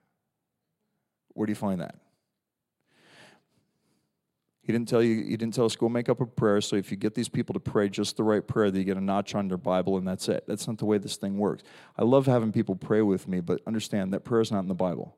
Where do you find that? He didn't tell you. He didn't tell us go make up a prayer. So if you get these people to pray just the right prayer, that you get a notch on their Bible, and that's it. That's not the way this thing works. I love having people pray with me, but understand that prayer is not in the Bible.